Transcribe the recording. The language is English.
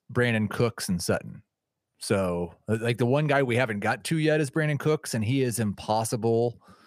Brandon Cooks, and Sutton. So like the one guy we haven't got to yet is Brandon Cooks, and he is impossible